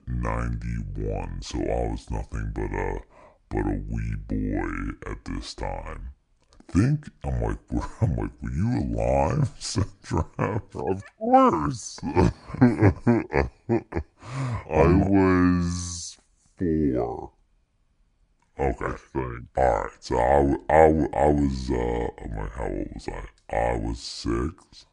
so I was nothing but a but a wee boy at this time i think i'm like i'm like were you alive centra of course i was 4 okay I think. all right so I, I, I was uh i'm like how old was i i was 6